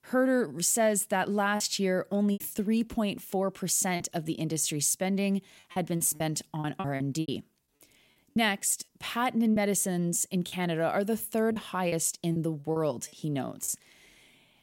herder says that last year only 3.4% of the industry spending had been spent on r&d next patent and medicines in canada are the third highest in the world he notes